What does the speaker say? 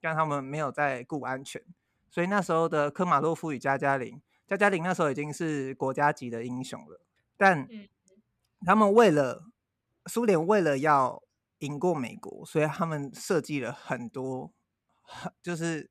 他们没有再顾安全。所以那时候的科马洛夫与加加林，加加林那时候已经是国家级的英雄了。但他们为了苏联，为了要赢过美国，所以他们设计了很多，就是